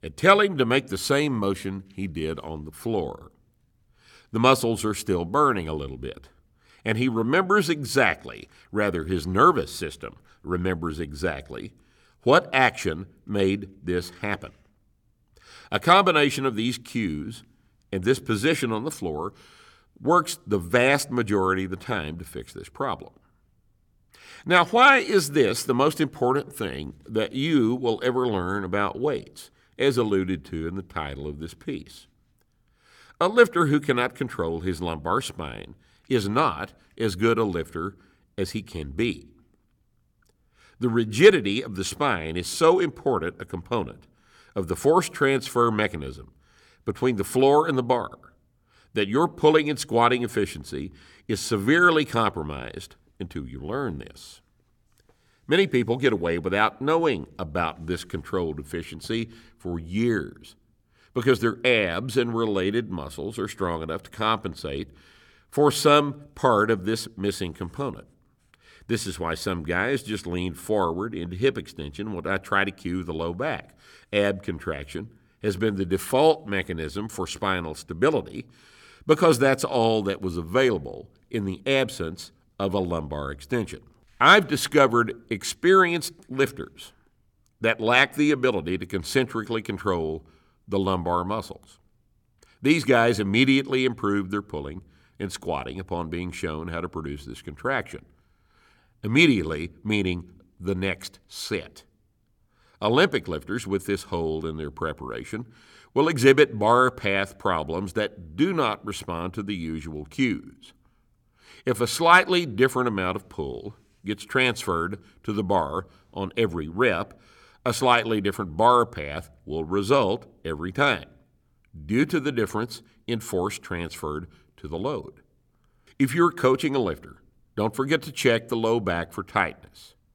and tell him to make the same motion he did on the floor. The muscles are still burning a little bit. And he remembers exactly, rather, his nervous system remembers exactly, what action made this happen. A combination of these cues and this position on the floor works the vast majority of the time to fix this problem. Now, why is this the most important thing that you will ever learn about weights, as alluded to in the title of this piece? A lifter who cannot control his lumbar spine. Is not as good a lifter as he can be. The rigidity of the spine is so important a component of the force transfer mechanism between the floor and the bar that your pulling and squatting efficiency is severely compromised until you learn this. Many people get away without knowing about this controlled efficiency for years because their abs and related muscles are strong enough to compensate. For some part of this missing component. This is why some guys just lean forward into hip extension when I try to cue the low back. Ab contraction has been the default mechanism for spinal stability because that's all that was available in the absence of a lumbar extension. I've discovered experienced lifters that lack the ability to concentrically control the lumbar muscles. These guys immediately improved their pulling. And squatting upon being shown how to produce this contraction, immediately meaning the next set. Olympic lifters with this hold in their preparation will exhibit bar path problems that do not respond to the usual cues. If a slightly different amount of pull gets transferred to the bar on every rep, a slightly different bar path will result every time due to the difference in force transferred. To the load. If you're coaching a lifter, don't forget to check the low back for tightness,